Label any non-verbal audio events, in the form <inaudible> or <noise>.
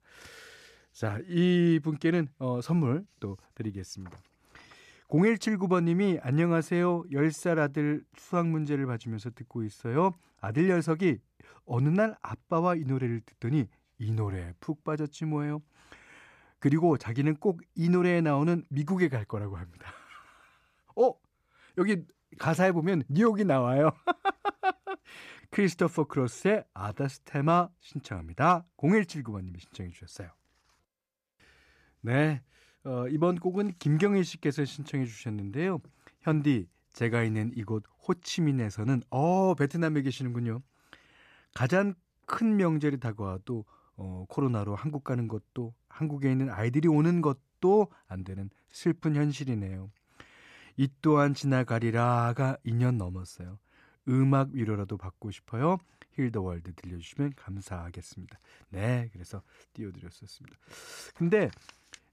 자, 이 분께는 어, 선물 또 드리겠습니다. 0179번님이 안녕하세요. 열살 아들 수학 문제를 봐주면서 듣고 있어요. 아들 녀석이 어느 날 아빠와 이 노래를 듣더니 이노래푹 빠졌지 뭐예요. 그리고 자기는 꼭이 노래에 나오는 미국에 갈 거라고 합니다. <laughs> 어? 여기 가사에 보면 뉴욕이 나와요. <laughs> 크리스토퍼 크로스의 아다스테마 신청합니다. 01795님이 신청해 주셨어요. 네, 어, 이번 곡은 김경희 씨께서 신청해 주셨는데요. 현디, 제가 있는 이곳 호치민에서는 어 베트남에 계시는군요. 가장 큰 명절이 다가와도 어, 코로나로 한국 가는 것도 한국에 있는 아이들이 오는 것도 안 되는 슬픈 현실이네요 이 또한 지나가리라가 2년 넘었어요 음악 위로라도 받고 싶어요 힐더 월드 들려주시면 감사하겠습니다 네 그래서 띄워드렸었습니다 근데